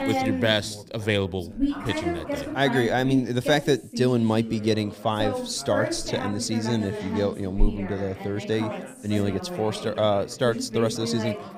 with your best available pitching that day i agree i mean the fact that dylan might be getting five starts to end the season if you go you know move him to the thursday and he only gets four star, uh, starts the rest of the season.